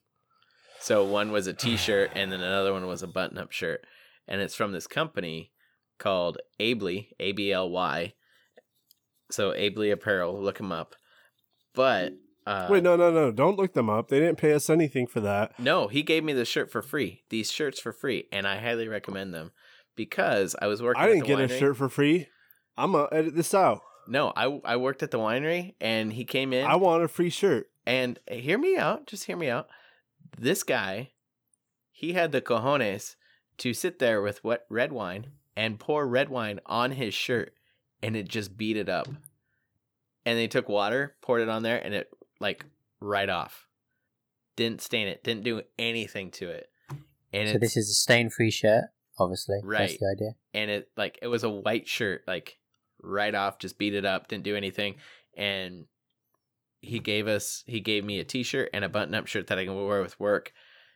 So one was a t-shirt and then another one was a button-up shirt and it's from this company. Called Abley, A B L Y. So, Abley Apparel, look him up. But. Uh, Wait, no, no, no. Don't look them up. They didn't pay us anything for that. No, he gave me the shirt for free. These shirts for free. And I highly recommend them because I was working I at didn't the get winery. a shirt for free. I'm going to edit this out. No, I, I worked at the winery and he came in. I want a free shirt. And hear me out. Just hear me out. This guy, he had the cojones to sit there with what red wine. And pour red wine on his shirt, and it just beat it up. And they took water, poured it on there, and it like right off. Didn't stain it. Didn't do anything to it. And so it, this is a stain-free shirt, obviously. Right, that's the idea. And it like it was a white shirt, like right off, just beat it up, didn't do anything. And he gave us, he gave me a t-shirt and a button-up shirt that I can wear with work.